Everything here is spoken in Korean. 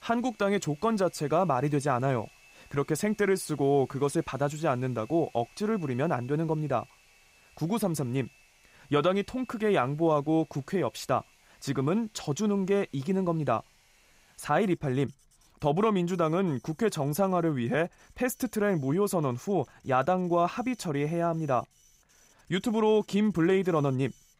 한국당의 조건 자체가 말이 되지 않아요. 그렇게 생떼를 쓰고 그것을 받아주지 않는다고 억지를 부리면 안 되는 겁니다. 9933님. 여당이 통크게 양보하고 국회에 업시다. 지금은 져주는 게 이기는 겁니다. 4128님. 더불어민주당은 국회 정상화를 위해 패스트트랙 무효 선언 후 야당과 합의 처리해야 합니다. 유튜브로 김블레이드러너님.